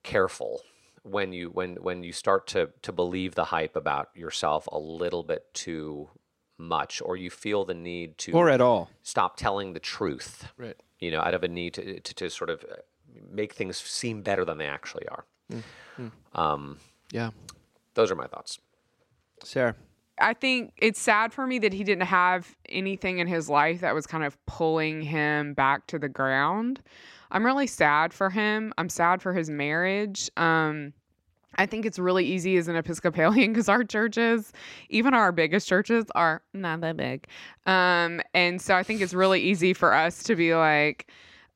careful when you when when you start to to believe the hype about yourself a little bit too much, or you feel the need to or at all. stop telling the truth, right. you know, out of a need to, to to sort of make things seem better than they actually are. Mm-hmm. Um, yeah those are my thoughts sarah i think it's sad for me that he didn't have anything in his life that was kind of pulling him back to the ground i'm really sad for him i'm sad for his marriage um, i think it's really easy as an episcopalian because our churches even our biggest churches are not that big um, and so i think it's really easy for us to be like